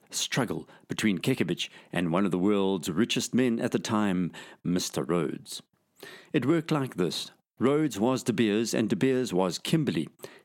struggle between Kekevich and one of the world's richest men at the time, Mr. Rhodes. It worked like this Rhodes was De Beers and De Beers was Kimberley.